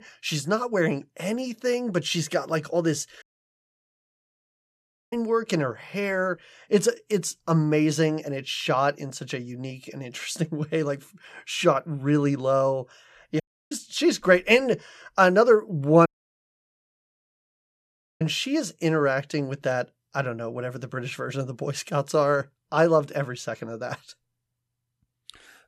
She's not wearing anything, but she's got like all this design work in her hair. It's it's amazing, and it's shot in such a unique and interesting way, like shot really low. Yeah, she's she's great. And another wonderful when she is interacting with that I don't know whatever the British version of the Boy Scouts are. I loved every second of that.